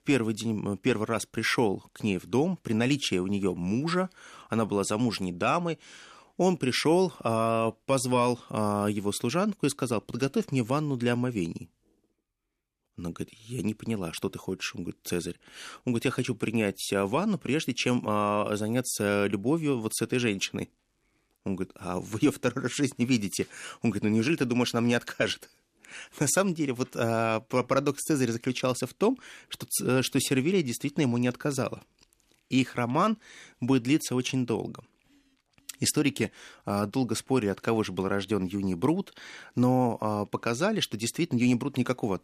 первый, день, первый раз пришел к ней в дом, при наличии у нее мужа, она была замужней дамой, он пришел, позвал его служанку и сказал, подготовь мне ванну для омовений. Она говорит, я не поняла, что ты хочешь, он говорит, Цезарь. Он говорит, я хочу принять ванну, прежде чем а, заняться любовью вот с этой женщиной. Он говорит, а вы ее второй раз в жизни видите. Он говорит, ну неужели ты думаешь, нам не откажет? На самом деле вот а, парадокс Цезаря заключался в том, что, что Сервилия действительно ему не отказала. И их роман будет длиться очень долго. Историки долго спорили, от кого же был рожден Юни Брут, но показали, что действительно Юни Брут никакого